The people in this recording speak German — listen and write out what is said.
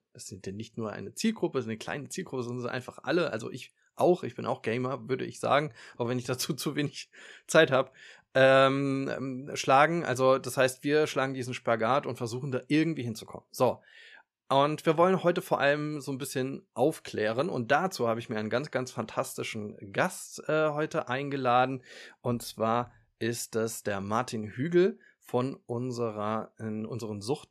das sind ja nicht nur eine Zielgruppe das sind eine kleine Zielgruppe sondern einfach alle also ich auch ich bin auch Gamer würde ich sagen auch wenn ich dazu zu wenig Zeit habe ähm, schlagen also das heißt wir schlagen diesen Spagat und versuchen da irgendwie hinzukommen so und wir wollen heute vor allem so ein bisschen aufklären und dazu habe ich mir einen ganz ganz fantastischen Gast äh, heute eingeladen und zwar ist das der Martin Hügel von unserer, in unseren